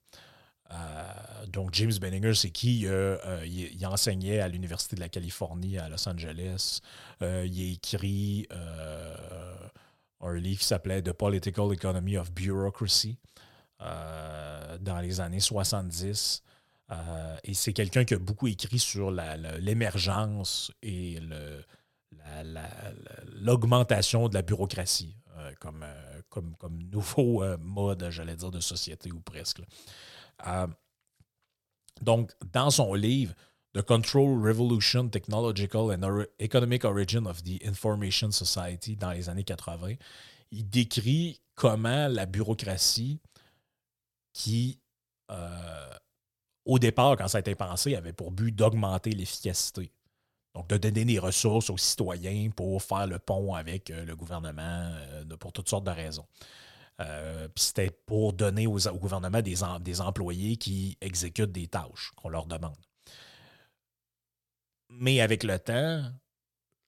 donc James Benninger, c'est qui euh, euh, il, il enseignait à l'Université de la Californie à Los Angeles. Euh, il a écrit euh, un livre qui s'appelait The Political Economy of Bureaucracy euh, dans les années 70. Euh, et c'est quelqu'un qui a beaucoup écrit sur la, la, l'émergence et le, la, la, la, l'augmentation de la bureaucratie euh, comme, euh, comme, comme nouveau euh, mode, j'allais dire, de société ou presque. Euh, donc, dans son livre, The Control Revolution Technological and Economic Origin of the Information Society dans les années 80, il décrit comment la bureaucratie qui... Euh, au départ, quand ça a été pensé, il avait pour but d'augmenter l'efficacité. Donc, de donner des ressources aux citoyens pour faire le pont avec le gouvernement pour toutes sortes de raisons. Euh, c'était pour donner aux, au gouvernement des, des employés qui exécutent des tâches qu'on leur demande. Mais avec le temps,